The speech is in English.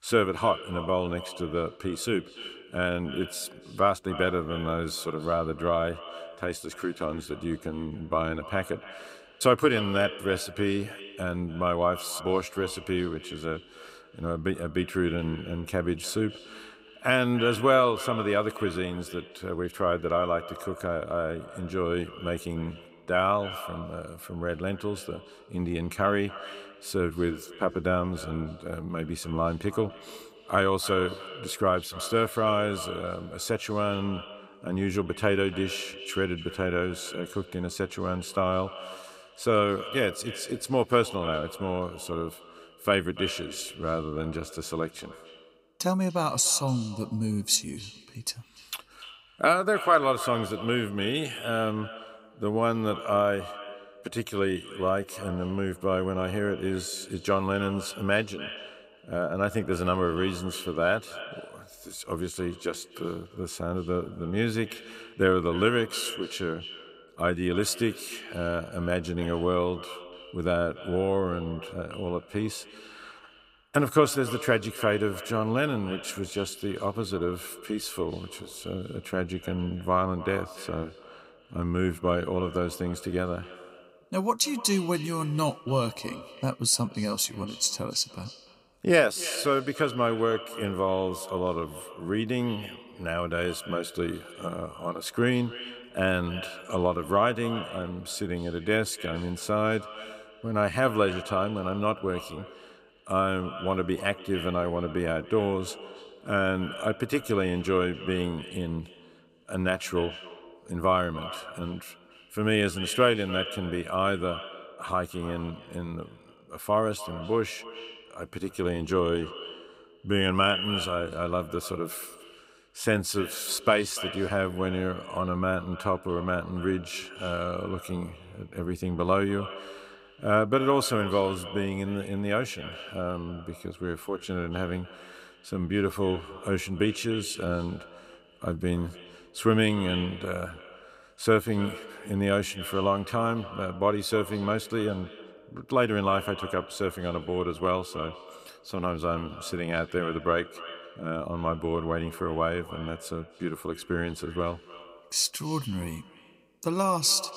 serve it hot in a bowl next to the pea soup and it's vastly better than those sort of rather dry tasteless croutons that you can buy in a packet so i put in that recipe and my wife's borscht recipe which is a you know a beetroot and and cabbage soup and as well some of the other cuisines that we've tried that i like to cook i, I enjoy making Dal from uh, from red lentils, the Indian curry served with papadums and uh, maybe some lime pickle. I also describe some stir fries, um, a Sichuan unusual potato dish, shredded potatoes uh, cooked in a Sichuan style. So yeah, it's it's it's more personal now. It's more sort of favourite dishes rather than just a selection. Tell me about a song that moves you, Peter. Uh, there are quite a lot of songs that move me. Um, the one that I particularly like and am moved by when I hear it is, is John Lennon's Imagine. Uh, and I think there's a number of reasons for that. It's obviously just the, the sound of the, the music. There are the lyrics, which are idealistic, uh, imagining a world without war and uh, all at peace. And of course, there's the tragic fate of John Lennon, which was just the opposite of peaceful, which was a, a tragic and violent death. So i'm moved by all of those things together now what do you do when you're not working that was something else you wanted to tell us about yes so because my work involves a lot of reading nowadays mostly uh, on a screen and a lot of writing i'm sitting at a desk i'm inside when i have leisure time when i'm not working i want to be active and i want to be outdoors and i particularly enjoy being in a natural Environment. And for me as an Australian, that can be either hiking in, in the, a forest, in a bush. I particularly enjoy being in mountains. I, I love the sort of sense of space that you have when you're on a mountaintop or a mountain ridge, uh, looking at everything below you. Uh, but it also involves being in the, in the ocean um, because we're fortunate in having some beautiful ocean beaches and. I've been swimming and uh, surfing in the ocean for a long time, uh, body surfing mostly. And later in life, I took up surfing on a board as well. So sometimes I'm sitting out there with a break uh, on my board, waiting for a wave. And that's a beautiful experience as well. Extraordinary. The last